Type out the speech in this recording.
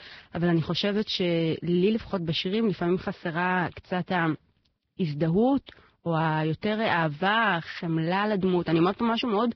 אבל אני חושבת שלי, לפחות בשירים, לפעמים חסרה קצת ההזדהות, או היותר אהבה, חמלה לדמות. אני אומרת פה משהו מאוד